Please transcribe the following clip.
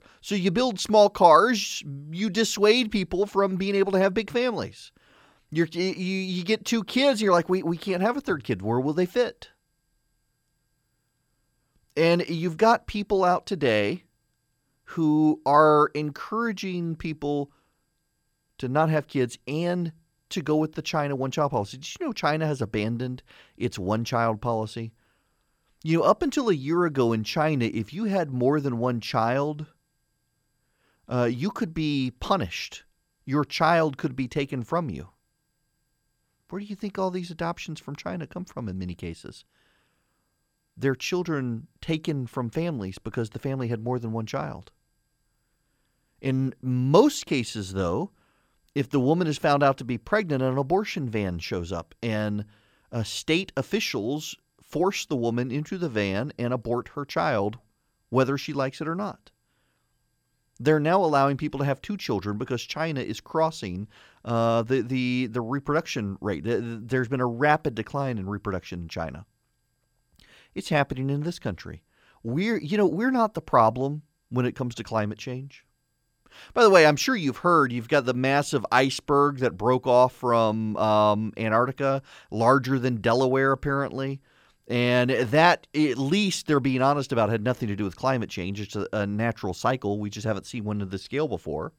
So you build small cars, you dissuade people from being able to have big families. You're, you, you get two kids, you're like, we, we can't have a third kid. Where will they fit? And you've got people out today. Who are encouraging people to not have kids and to go with the China one-child policy? Did you know China has abandoned its one-child policy? You know, up until a year ago in China, if you had more than one child, uh, you could be punished. Your child could be taken from you. Where do you think all these adoptions from China come from? In many cases, their children taken from families because the family had more than one child. In most cases, though, if the woman is found out to be pregnant, an abortion van shows up and uh, state officials force the woman into the van and abort her child, whether she likes it or not. They're now allowing people to have two children because China is crossing uh, the, the, the reproduction rate. There's been a rapid decline in reproduction in China. It's happening in this country. We're, you know, we're not the problem when it comes to climate change. By the way, I'm sure you've heard you've got the massive iceberg that broke off from um, Antarctica, larger than Delaware, apparently. And that, at least they're being honest about, it, had nothing to do with climate change. It's a, a natural cycle. We just haven't seen one of the scale before.